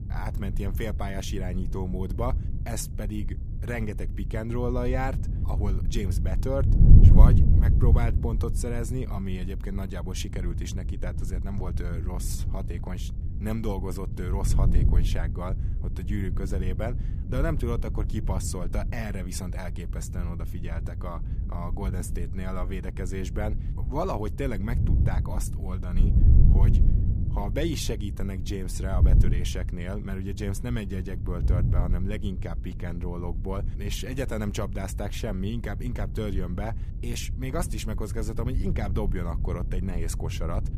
átment ilyen félpályás irányító módba, ez pedig rengeteg pick and járt, ahol James betört, és vagy megpróbált pontot szerezni, ami egyébként nagyjából sikerült is neki, tehát azért nem volt ő rossz hatékony, nem dolgozott ő rossz hatékonysággal ott a gyűrű közelében, de ha nem tudott, akkor kipasszolta, erre viszont elképesztően odafigyeltek a, a Golden State-nél a védekezésben. Valahogy tényleg meg tudták azt oldani, hogy ha be is segítenek James re a betöréseknél, mert ugye James nem egy jegyekből tört be, hanem leginkább pick and roll-okból, és egyáltalán nem csapdázták semmi, inkább inkább törjön be, és még azt is meghozgatom, hogy inkább dobjon akkor ott egy nehéz kosarat,